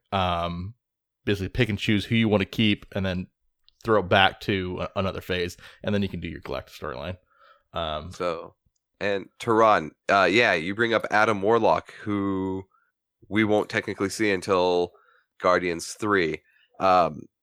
Um, basically pick and choose who you want to keep and then throw it back to another phase, and then you can do your collective storyline. Um So and terran uh yeah, you bring up Adam Warlock, who we won't technically see until Guardians Three. Um